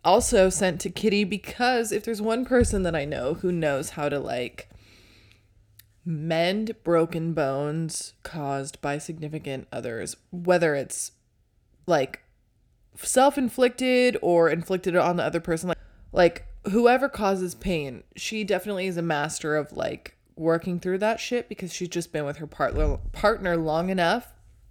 also sent to Kitty because if there's one person that I know who knows how to like mend broken bones caused by significant others, whether it's like self inflicted or inflicted on the other person, like, like whoever causes pain, she definitely is a master of like working through that shit because she's just been with her partner, partner long enough.